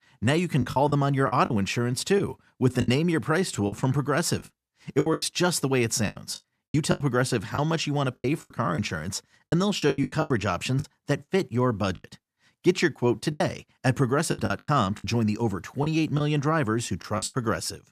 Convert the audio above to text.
Now you can call them on your auto insurance too with the Name Your Price tool from Progressive. It works just the way it sounds. You tell Progressive how much you want to pay for car insurance, and they'll show you coverage options that fit your budget. Get your quote today at progressive.com to join the over 28 million drivers who trust Progressive.